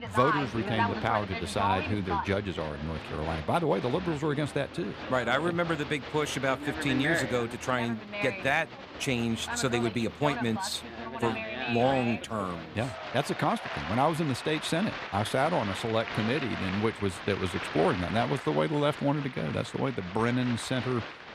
voters retain the power to decide who their judges are in North Carolina. By the way, the liberals were against that too. Right, I remember and, the big push about 15 years ago to try and get that changed so they would be appointments for long terms. Yeah, that's a constant thing. When I was in the state senate, I sat on a select committee then which was that was exploring that. and That was the way the left wanted to go. That's the way the Brennan Center,